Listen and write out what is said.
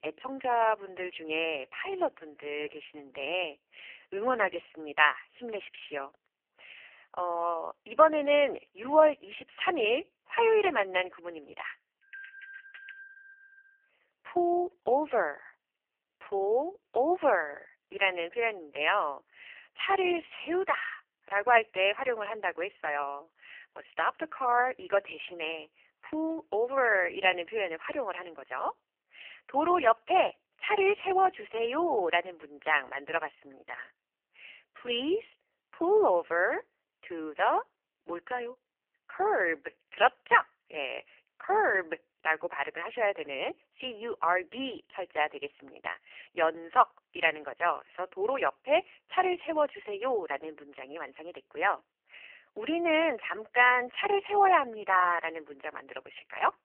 애청자분들 중에 파일럿 분들 계시는데 응원하겠습니다. 힘내십시오. 어, 이번에는 6월 23일 화요일에 만난 구문입니다. pull over, pull over 이라는 표현인데요. 차를 세우다 라고 할때 활용을 한다고 했어요. stop the car 이거 대신에 pull over 이라는 표현을 활용을 하는 거죠. 도로 옆에 차를 세워주세요 라는 문장 만들어 봤습니다. please pull over to the 뭘까요? curb, 그렇죠? 예, curb라고 발음을 하셔야 되는 c-u-r-b 철자 되겠습니다. 연석이라는 거죠. 그래서 도로 옆에 차를 세워주세요 라는 문장이 완성이 됐고요. 우리는 잠깐 차를 세워야 합니다 라는 문장 만들어 보실까요?